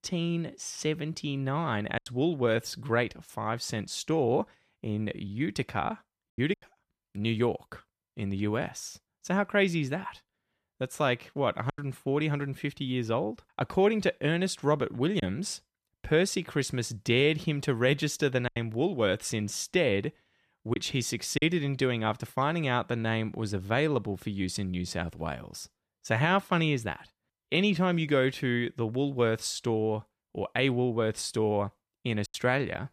as Woolworth's great 5 cent store in Utica, Utica, New York in the US. So how crazy is that? That's like what, 140, 150 years old? According to Ernest Robert Williams, Percy Christmas dared him to register the name Woolworth's instead, which he succeeded in doing after finding out the name was available for use in New South Wales. So how funny is that? Anytime you go to the Woolworth store or a Woolworth store in Australia,